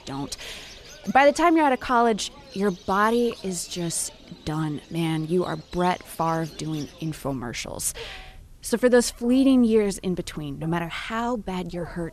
don't. By the time you're out of college, your body is just done, man. You are Brett Favre doing infomercials. So, for those fleeting years in between, no matter how bad you're